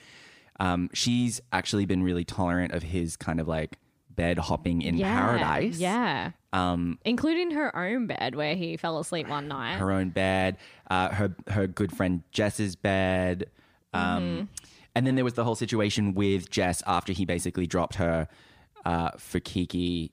Um, she's actually been really tolerant of his kind of like bed hopping in yeah. paradise. Yeah. Um, including her own bed where he fell asleep one night. Her own bed, uh, her her good friend Jess's bed. Um, mm-hmm. and then there was the whole situation with Jess after he basically dropped her uh, for Kiki